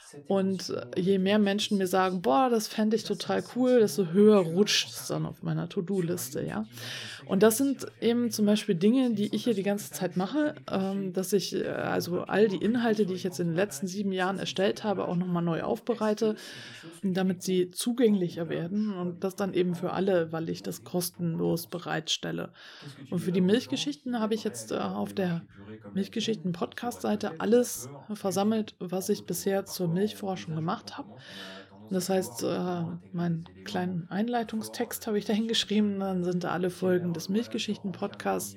Und je mehr Menschen mir sagen, boah, das fände ich total cool, desto höher rutscht es dann auf meiner To-Do-Liste. ja. Und das sind eben zum Beispiel Dinge, die ich hier die ganze Zeit mache, ähm, dass ich äh, also all die Inhalte, die ich jetzt in den letzten sieben Jahren erstellt habe, auch nochmal neu aufbereite damit sie zugänglicher werden und das dann eben für alle, weil ich das kostenlos bereitstelle. Und für die Milchgeschichten habe ich jetzt auf der Milchgeschichten Podcast-Seite alles versammelt, was ich bisher zur Milchforschung gemacht habe. Das heißt, meinen kleinen Einleitungstext habe ich da hingeschrieben. Dann sind da alle Folgen des Milchgeschichten-Podcasts.